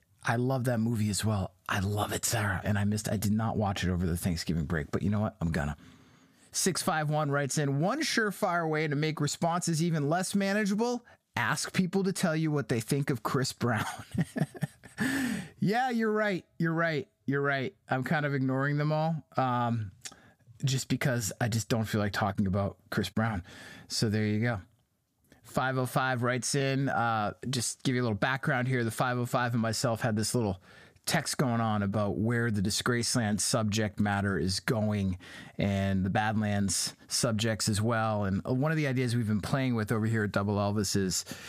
I love that movie as well. I love it, Sarah. And I missed I did not watch it over the Thanksgiving break. But you know what I'm gonna six five one writes in one surefire way to make responses even less manageable. Ask people to tell you what they think of Chris Brown. yeah, you're right. You're right. You're right. I'm kind of ignoring them all, um, just because I just don't feel like talking about Chris Brown. So there you go. Five oh five writes in. Uh, just give you a little background here. The five oh five and myself had this little text going on about where the disgrace land subject matter is going, and the badlands subjects as well. And one of the ideas we've been playing with over here at Double Elvis is: